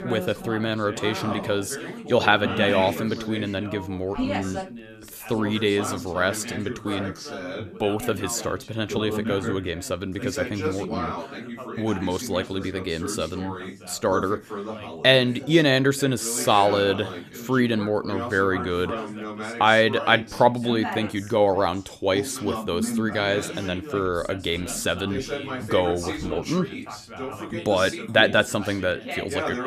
with a three man rotation because you'll have a day off in between, and then give Morton three days of rest in between both of his starts potentially if it goes to a game seven. Because I think Morton would most likely be the game seven starter. And Ian Anderson is solid. Freed and Morton are very good. I'd I'd probably think you'd go around twice with those three guys, and then for a game seven, go with Morton. But that that's something that feels like a